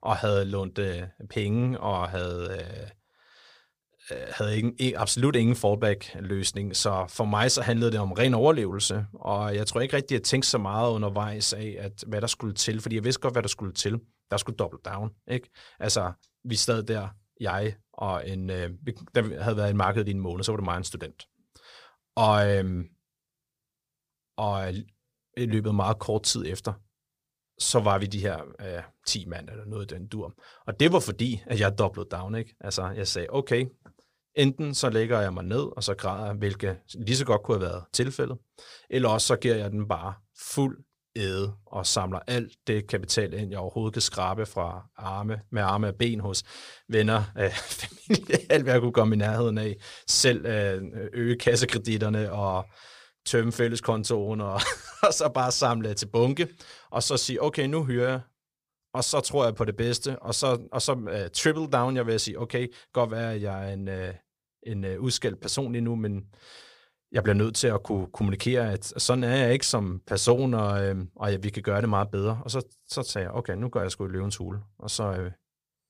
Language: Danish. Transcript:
og havde lånt øh, penge og havde, øh, havde ikke, absolut ingen fallback-løsning. Så for mig så handlede det om ren overlevelse. Og jeg tror jeg ikke rigtig jeg tænkte så meget undervejs af, at, hvad der skulle til. Fordi jeg vidste godt, hvad der skulle til. Der skulle double down. Ikke? Altså, vi stod der, jeg og en... Øh, der havde været i markedet i en måned, så var det mig og en student. Og, øh, og i løbet meget kort tid efter, så var vi de her 10 mand, eller noget i den dur. Og det var fordi, at jeg doubled down, ikke? Altså, jeg sagde, okay, enten så lægger jeg mig ned, og så græder jeg, hvilket lige så godt kunne have været tilfældet, eller også så giver jeg den bare fuld æde, og samler alt det kapital ind, jeg overhovedet kan skrabe fra arme, med arme og ben hos venner, æh, familie, alt hvad jeg kunne komme i nærheden af, selv æh, øge kassekreditterne og tømme fælleskontoen og, og så bare samle til bunke, og så sige, okay, nu hører jeg, og så tror jeg på det bedste, og så, og så uh, triple down, jeg vil sige, okay, godt være, at jeg er en udskældt uh, en, uh, person lige nu, men jeg bliver nødt til at kunne kommunikere, at sådan er jeg ikke som person, og, og ja, vi kan gøre det meget bedre. Og så tager så jeg, okay, nu går jeg sgu i løvens hul, og så, så, uh,